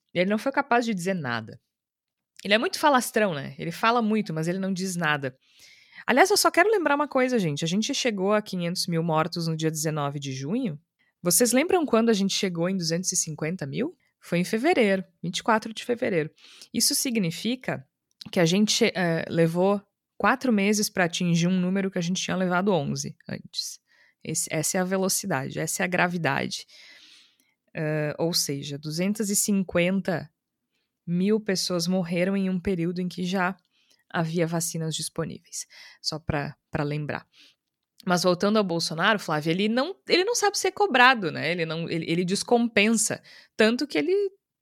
ele não foi capaz de dizer nada. Ele é muito falastrão, né? Ele fala muito, mas ele não diz nada. Aliás, eu só quero lembrar uma coisa, gente. A gente chegou a 500 mil mortos no dia 19 de junho. Vocês lembram quando a gente chegou em 250 mil? Foi em fevereiro, 24 de fevereiro. Isso significa que a gente uh, levou quatro meses para atingir um número que a gente tinha levado onze antes. Esse, essa é a velocidade, essa é a gravidade. Uh, ou seja, 250 mil pessoas morreram em um período em que já havia vacinas disponíveis só para lembrar mas voltando ao bolsonaro Flávio ele não ele não sabe ser cobrado né? ele não ele, ele descompensa tanto que ele